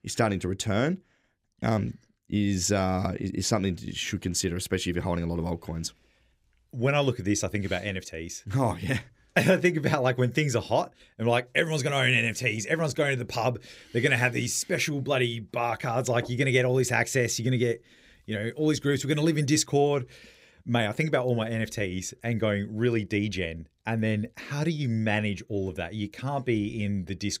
Is starting to return um, is uh, is something you should consider, especially if you're holding a lot of old coins. When I look at this, I think about NFTs. Oh yeah, and I think about like when things are hot and we're like everyone's going to own NFTs. Everyone's going to the pub. They're going to have these special bloody bar cards. Like you're going to get all this access. You're going to get you know all these groups. We're going to live in Discord. May I think about all my NFTs and going really degen and then how do you manage all of that? You can't be in the